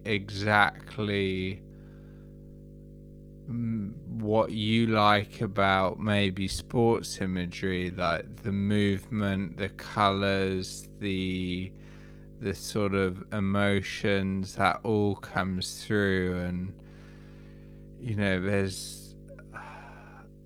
Exactly what you like about maybe sports imagery, like the movement, the colors, the the sort of emotions that all comes through. And you know, there's